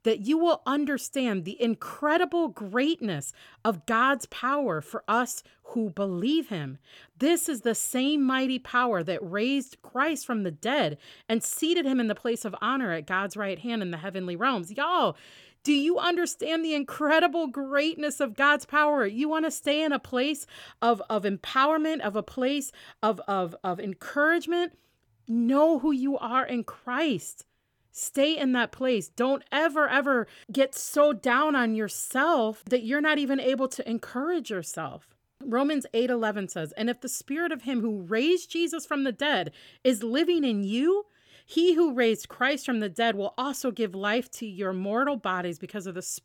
that you will understand the incredible greatness of God's power for us who believe him. This is the same mighty power that raised Christ from the dead and seated him in the place of honor at God's right hand in the heavenly realms. Y'all, do you understand the incredible greatness of God's power? You want to stay in a place of, of empowerment, of a place of, of, of encouragement? Know who you are in Christ. Stay in that place. Don't ever, ever get so down on yourself that you're not even able to encourage yourself. Romans 8:11 says, "And if the Spirit of him who raised Jesus from the dead is living in you, he who raised Christ from the dead will also give life to your mortal bodies because of the